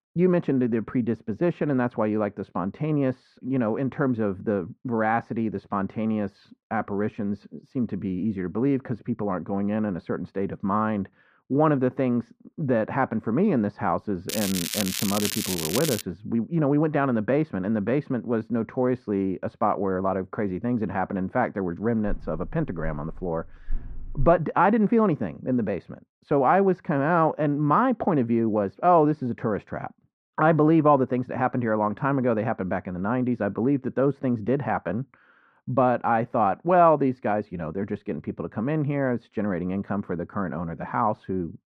you mentioned the predisposition, and that 's why you like the spontaneous you know in terms of the veracity the spontaneous apparitions seem to be easier to believe because people aren't going in in a certain state of mind. One of the things that happened for me in this house is and and some other people who were with us is we you know we went down in the basement and the basement was notoriously a spot where a lot of crazy things had happened in fact, there were remnants of a pentagram on the floor. But I didn't feel anything in the basement, so I was come kind of out, and my point of view was, "Oh, this is a tourist trap. I believe all the things that happened here a long time ago they happened back in the nineties. I believe that those things did happen, but I thought, well, these guys you know they're just getting people to come in here, it's generating income for the current owner of the house who